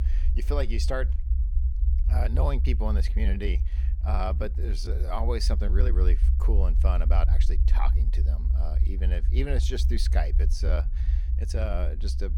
you feel like you start uh, knowing people in this community, uh, but there's always something really, really cool and fun about actually talking to them, uh, even if, even if it's just through Skype. It's a, uh, it's a, uh, just a,